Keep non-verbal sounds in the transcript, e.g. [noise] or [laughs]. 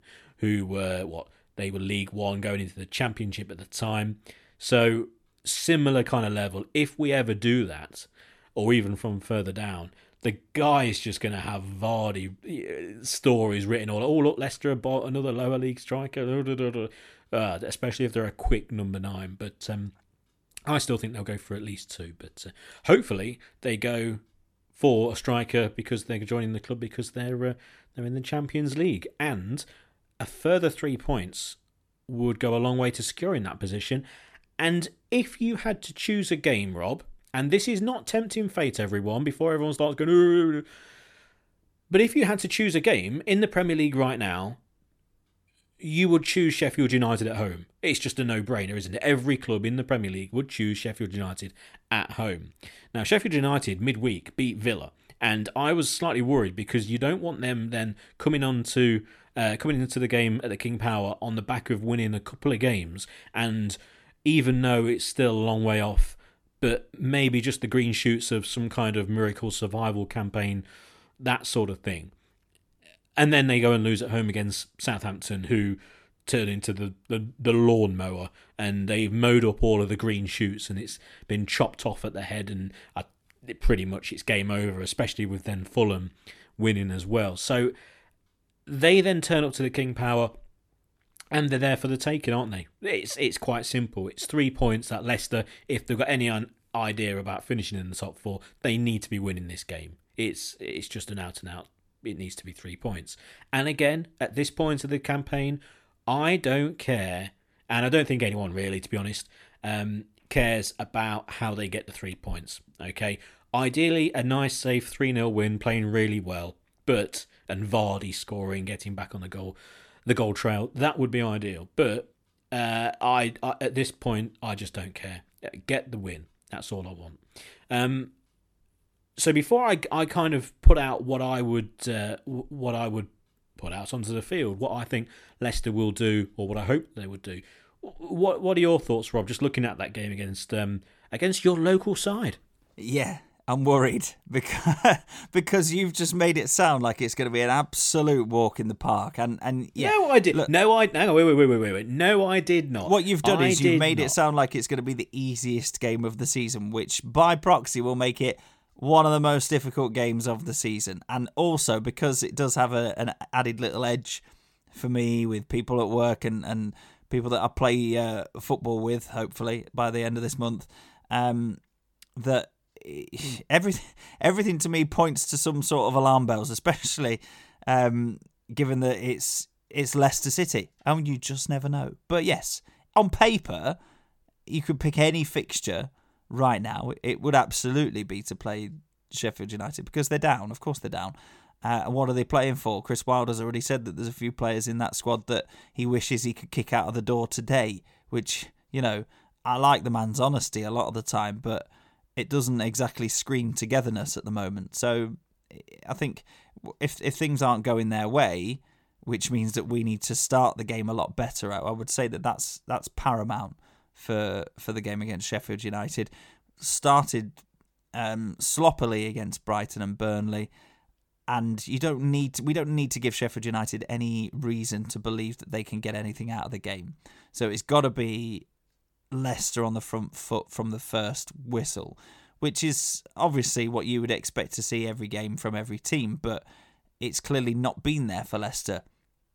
who were what they were League One going into the Championship at the time, so similar kind of level. If we ever do that, or even from further down, the guy is just going to have Vardy stories written all. Oh, look, Leicester bought another lower league striker, uh, especially if they're a quick number nine. But um, I still think they'll go for at least two. But uh, hopefully, they go. For a striker, because they're joining the club, because they're uh, they're in the Champions League, and a further three points would go a long way to securing that position. And if you had to choose a game, Rob, and this is not tempting fate, everyone, before everyone starts going, Urgh! but if you had to choose a game in the Premier League right now you would choose sheffield united at home it's just a no-brainer isn't it every club in the premier league would choose sheffield united at home now sheffield united midweek beat villa and i was slightly worried because you don't want them then coming on to uh, coming into the game at the king power on the back of winning a couple of games and even though it's still a long way off but maybe just the green shoots of some kind of miracle survival campaign that sort of thing and then they go and lose at home against Southampton, who turn into the the, the lawn and they've mowed up all of the green shoots, and it's been chopped off at the head, and pretty much it's game over. Especially with then Fulham winning as well, so they then turn up to the King Power, and they're there for the taking, aren't they? It's it's quite simple. It's three points that Leicester, if they've got any idea about finishing in the top four, they need to be winning this game. It's it's just an out and out it needs to be 3 points. And again, at this point of the campaign, I don't care and I don't think anyone really to be honest, um cares about how they get the 3 points, okay? Ideally a nice safe 3-0 win playing really well, but and Vardy scoring, getting back on the goal, the goal trail, that would be ideal. But uh, I, I at this point I just don't care. Get the win. That's all I want. Um so before I I kind of put out what I would uh, what I would put out onto the field what I think Leicester will do or what I hope they would do what what are your thoughts Rob just looking at that game against um, against your local side yeah I'm worried because, [laughs] because you've just made it sound like it's going to be an absolute walk in the park and and yeah no I did look, no I no wait wait, wait wait wait wait no I did not what you've done I is you made not. it sound like it's going to be the easiest game of the season which by proxy will make it one of the most difficult games of the season. And also because it does have a, an added little edge for me with people at work and, and people that I play uh, football with, hopefully by the end of this month, um, that everything, everything to me points to some sort of alarm bells, especially um, given that it's, it's Leicester City. I and mean, you just never know. But yes, on paper, you could pick any fixture right now it would absolutely be to play Sheffield United because they're down of course they're down and uh, what are they playing for Chris Wild has already said that there's a few players in that squad that he wishes he could kick out of the door today which you know I like the man's honesty a lot of the time but it doesn't exactly screen togetherness at the moment so I think if, if things aren't going their way which means that we need to start the game a lot better I would say that that's that's paramount. For, for the game against Sheffield United. Started um, sloppily against Brighton and Burnley. And you don't need to, we don't need to give Sheffield United any reason to believe that they can get anything out of the game. So it's gotta be Leicester on the front foot from the first whistle. Which is obviously what you would expect to see every game from every team, but it's clearly not been there for Leicester